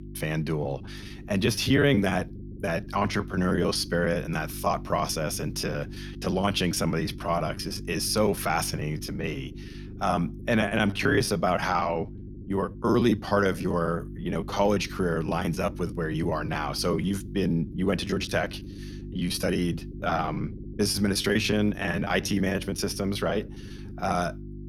FanDuel. And just hearing that, that entrepreneurial spirit and that thought process into to launching some of these products is, is so fascinating to me. Um, and, and I'm curious about how your early part of your you know college career lines up with where you are now. So you've been, you went to Georgia Tech. You studied um, business administration and IT management systems, right? Uh,